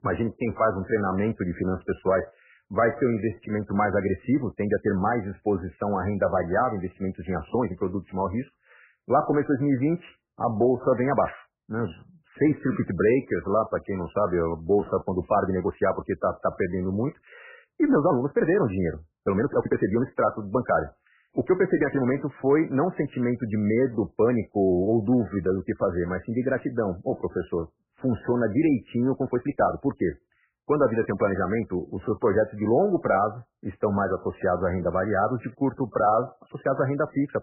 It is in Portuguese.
quem faz um treinamento de finanças pessoais vai ter um investimento mais agressivo, tende a ter mais exposição a renda variável, investimentos em ações, em produtos de maior risco. Lá, começo de 2020, a bolsa vem abaixo. Né? Seis circuit breakers lá, para quem não sabe, a bolsa quando para de negociar porque está tá perdendo muito. E meus alunos perderam dinheiro, pelo menos é o que percebiam no extrato bancário. O que eu percebi naquele momento foi não um sentimento de medo, pânico ou dúvida do que fazer, mas sim de gratidão. Ô, professor, funciona direitinho como foi explicado. Por quê? Quando a vida tem um planejamento, os seus projetos de longo prazo estão mais associados à renda variável, de curto prazo associados à renda fixa, a